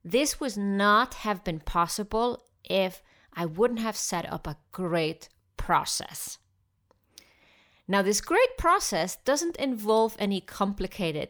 this would not have been possible if I wouldn't have set up a great process. Now, this great process doesn't involve any